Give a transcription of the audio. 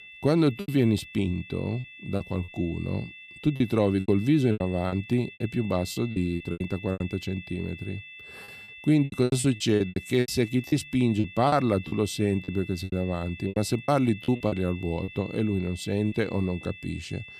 quando tu vieni spinto da qualcuno tu ti trovi col viso in avanti e più basso di 30-40 centimetri. Quindi cosa succede? Che se chi ti spinge parla tu lo senti perché sei davanti, ma se parli tu parli al vuoto e lui non sente o non capisce.